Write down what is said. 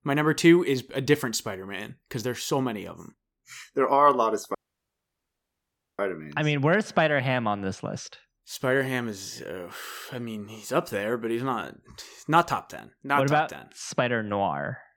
my number two is a different spider-man, because there's so many of them. there are a lot of spider-man. i mean, where's spider-ham on this list? Spider Ham is, uh, I mean, he's up there, but he's not, not top ten. Not what top about ten. Spider Noir.